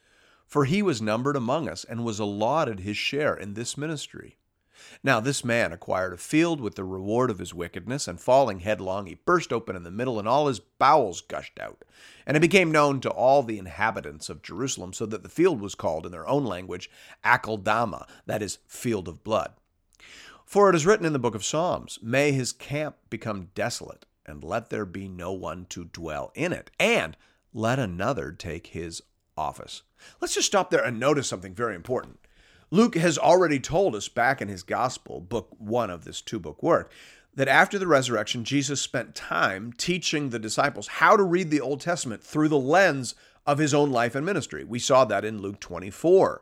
For he was numbered among us and was allotted his share in this ministry. Now this man acquired a field with the reward of his wickedness, and falling headlong, he burst open in the middle, and all his bowels gushed out. And it became known to all the inhabitants of Jerusalem, so that the field was called in their own language Akeldama, that is, field of blood. For it is written in the book of Psalms, May his camp become desolate, and let there be no one to dwell in it, and let another take his office. Let's just stop there and notice something very important. Luke has already told us back in his Gospel, book one of this two book work, that after the resurrection, Jesus spent time teaching the disciples how to read the Old Testament through the lens of his own life and ministry. We saw that in Luke 24.